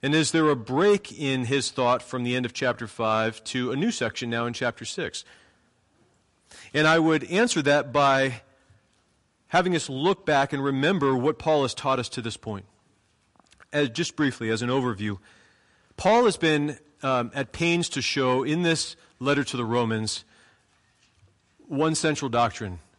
And is there a break in his thought from the end of chapter 5 to a new section now in chapter 6? And I would answer that by having us look back and remember what Paul has taught us to this point. As just briefly, as an overview, Paul has been um, at pains to show in this letter to the Romans one central doctrine,